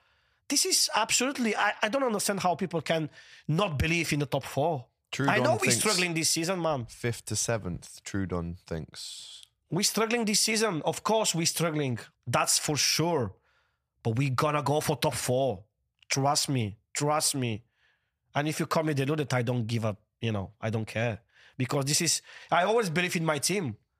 This is absolutely I, I don't understand how people can not believe in the top four. Trudon I know we're struggling this season, man. Fifth to seventh, True, Don thinks. We're struggling this season. Of course we're struggling. That's for sure. But we're gonna go for top four. Trust me. Trust me. And if you call me deluded, I don't give up, you know, I don't care. Because this is I always believe in my team.